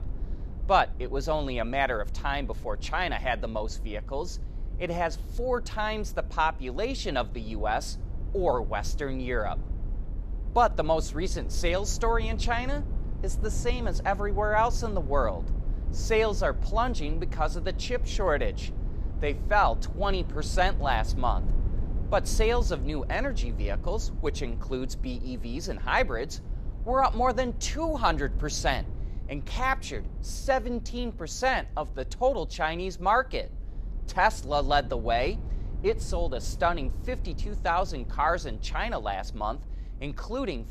But it was only a matter of time before China had the most vehicles. It has four times the population of the US or Western Europe. But the most recent sales story in China is the same as everywhere else in the world. Sales are plunging because of the chip shortage, they fell 20% last month. But sales of new energy vehicles, which includes BEVs and hybrids, were up more than 200% and captured 17% of the total Chinese market. Tesla led the way. It sold a stunning 52,000 cars in China last month, including